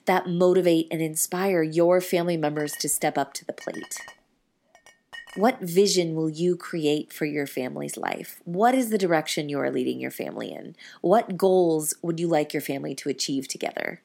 that motivate and inspire your family members to step up to the plate. What vision will you create for your family's life? What is the direction you are leading your family in? What goals would you like your family to achieve together?